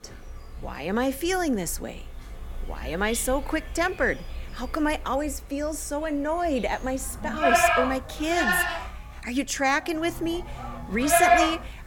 Why am I feeling this way? Why am I so quick tempered? How come I always feel so annoyed at my spouse or my kids? Are you tracking with me? Recently,